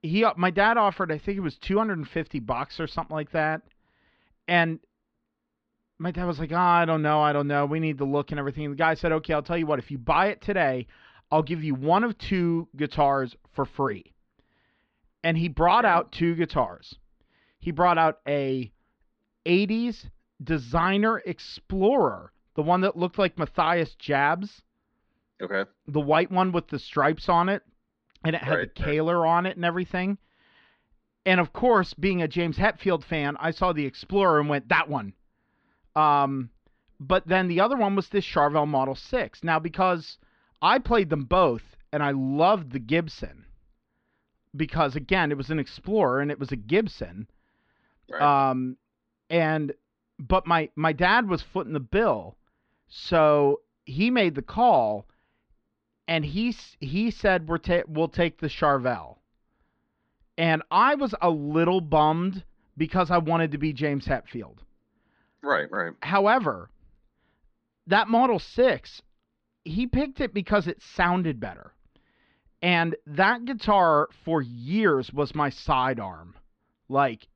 he my dad offered i think it was 250 bucks or something like that and my dad was like oh, i don't know i don't know we need to look and everything and the guy said okay i'll tell you what if you buy it today i'll give you one of two guitars for free and he brought okay. out two guitars he brought out a 80s designer explorer the one that looked like matthias jabs okay the white one with the stripes on it and it right. had the Kaler on it and everything and of course being a james hetfield fan i saw the explorer and went that one um, but then the other one was this charvel model 6 now because i played them both and i loved the gibson because again it was an explorer and it was a gibson right. um, and but my, my dad was footing the bill so he made the call and he, he said We're ta- we'll take the charvel and i was a little bummed because i wanted to be james hetfield right right however that model six he picked it because it sounded better and that guitar for years was my sidearm like